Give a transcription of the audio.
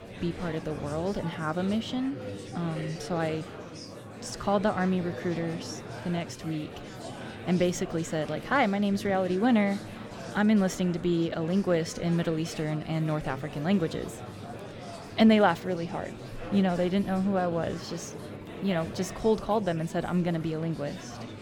be part of the world and have a mission um, so i just called the army recruiters the next week and basically said like hi my name's reality winner I'm enlisting to be a linguist in Middle Eastern and North African languages. And they laughed really hard. You know, they didn't know who I was, just, you know, just cold called them and said, I'm going to be a linguist.